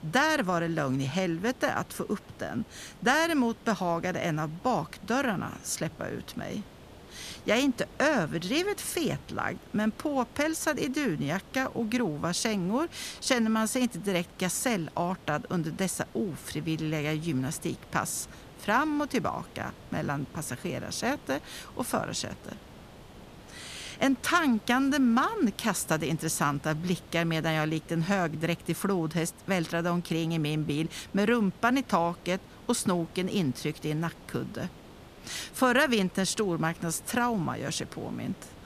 Där var det lögn i helvete att få upp den. Däremot behagade en av bakdörrarna släppa ut mig. Jag är inte överdrivet fetlagd, men påpälsad i dunjacka och grova kängor känner man sig inte direkt gasellartad under dessa ofrivilliga gymnastikpass fram och tillbaka mellan passagerarsäte och förarsäte. En tankande man kastade intressanta blickar medan jag likt en högdräktig flodhäst vältrade omkring i min bil med rumpan i taket och snoken intryckt i en nackkudde. Förra vinterns stormarknadstrauma gör sig påmint.